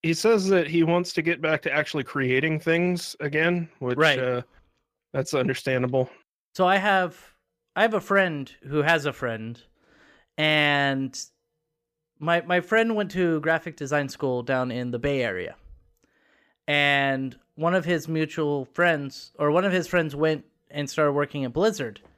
he says that he wants to get back to actually creating things again which right. uh, that's understandable so i have i have a friend who has a friend and my, my friend went to graphic design school down in the bay area and one of his mutual friends or one of his friends went and started working at blizzard